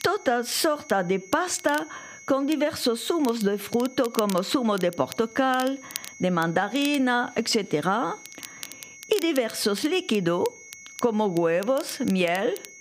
toute sorte de pasta avec diverses sumos de fruits comme sumo de portocal, de mandarina, etc. et diverses liquides. Como huevos, miel,